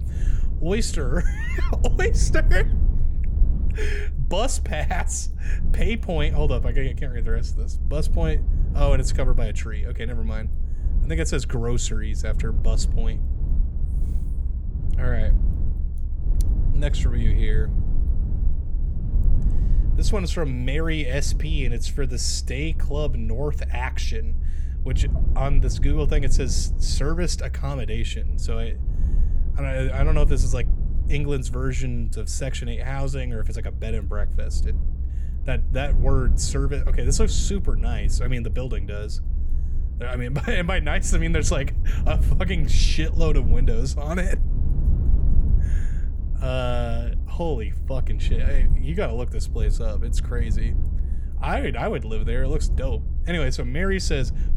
Oyster, oyster. bus pass pay point hold up i can't read the rest of this bus point oh and it's covered by a tree okay never mind i think it says groceries after bus point all right next review here this one is from mary sp and it's for the stay club north action which on this google thing it says serviced accommodation so i i don't know if this is like England's versions of Section Eight housing, or if it's like a bed and breakfast, it that that word service. Okay, this looks super nice. I mean, the building does. I mean, by, and by nice, I mean there's like a fucking shitload of windows on it. Uh, holy fucking shit! I, you gotta look this place up. It's crazy. I would, I would live there. It looks dope. Anyway, so Mary says